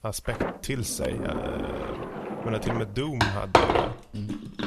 till sig. Jag menar till och med Doom hade ju det.